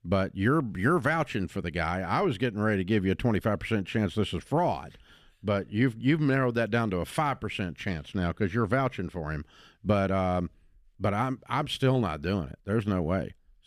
But you're you're vouching for the guy. I was getting ready to give you a 25% chance this is fraud, but you've you've narrowed that down to a 5% chance now cuz you're vouching for him. But um but I'm I'm still not doing it. There's no way.